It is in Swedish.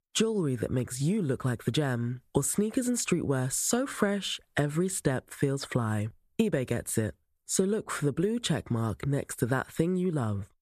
Jewelry that makes you look like the gem, or sneakers and streetwear so fresh every step feels fly. eBay gets it. So look for the blue check mark next to that thing you love